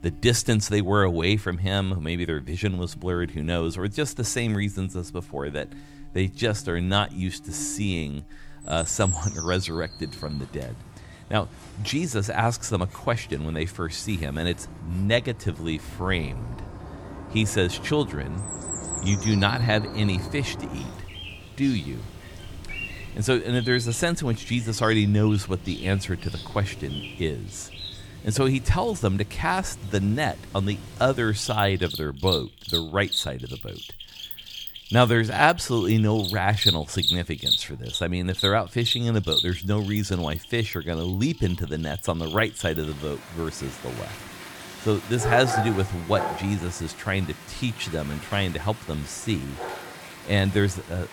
the distance they were away from him, maybe their vision was blurred, who knows, or just the same reasons as before that they just are not used to seeing uh, someone resurrected from the dead. Now, Jesus asks them a question when they first see him, and it's negatively framed. He says, Children, you do not have any fish to eat, do you? And so, and there's a sense in which Jesus already knows what the answer to the question is. And so he tells them to cast the net on the other side of their boat, the right side of the boat. Now, there's absolutely no rational significance for this. I mean, if they're out fishing in a the boat, there's no reason why fish are going to leap into the nets on the right side of the boat versus the left. So, this has to do with what Jesus is trying to teach them and trying to help them see. And there's a,